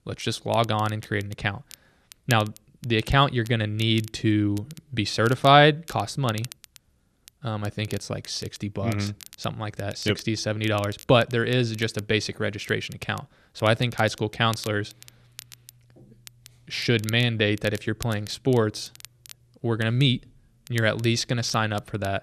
let's just log on and create an account. Now. The account you're gonna need to be certified costs money. Um, I think it's like sixty bucks, mm-hmm. something like that—sixty, yep. seventy dollars. But there is just a basic registration account. So I think high school counselors should mandate that if you're playing sports, we're gonna meet. You're at least gonna sign up for that